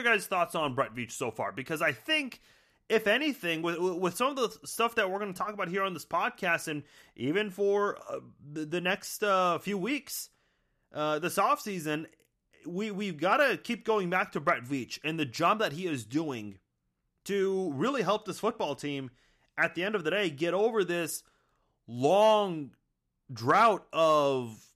guys' thoughts on Brett Veach so far, because I think, if anything, with, with some of the stuff that we're going to talk about here on this podcast and even for uh, the, the next uh, few weeks, uh, this offseason. season, we we've got to keep going back to Brett Veach and the job that he is doing to really help this football team. At the end of the day, get over this long. Drought of